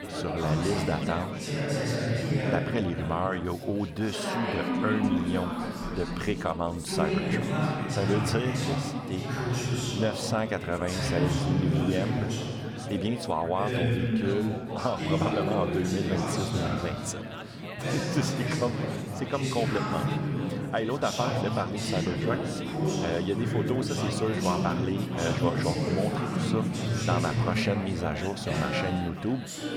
sur la liste d'attente, d'après les rumeurs, il y a au-dessus de 1 million de précommandes du Cybertruck. Ça veut dire que si tu es 996 millième, eh bien, tu vas avoir ton véhicule en, probablement en 2026-2027. c'est, comme, c'est comme complètement fou. Allez, l'autre affaire, je voulais parler du Cybertruck. Il euh, y a des photos, ça c'est sûr, je vais en parler, euh, je, vais, je vais vous montrer tout ça dans ma prochaine mise à jour sur ma chaîne YouTube.